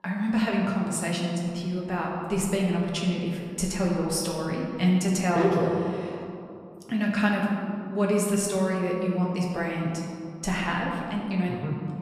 i remember having conversations with you about this being an opportunity for, to tell your story and to tell you know kind of what is the story that you want this brand to have and you know in,